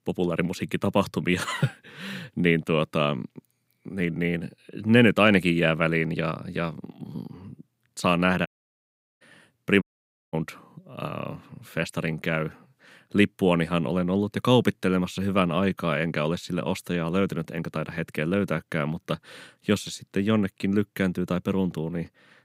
populaarimusiikkitapahtumia, niin, tuota, niin, niin ne nyt ainakin jää väliin ja, ja saa nähdä, Primavera Sound Uh, festarin käy. Lippu olen ollut jo kaupittelemassa hyvän aikaa, enkä ole sille ostajaa löytynyt, enkä taida hetkeen löytääkään, mutta jos se sitten jonnekin lykkääntyy tai peruntuu, niin